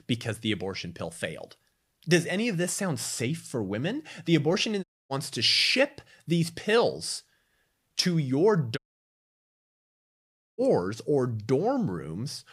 because the abortion pill failed. Does any of this sound safe for women? The abortion industry wants to ship these pills to your daughters doors or dorm rooms